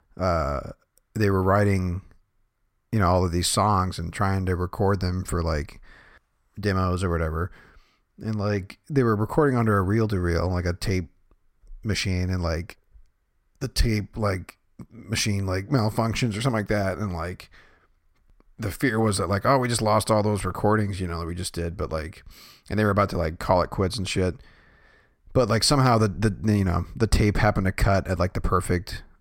they were writing, you know all of these songs and trying to record them for like demos or whatever and like they were recording under a reel-to-reel like a tape machine and like the tape like machine like malfunctions or something like that and like the fear was that like oh we just lost all those recordings you know that we just did but like and they were about to like call it quits and shit but like somehow the the you know the tape happened to cut at like the perfect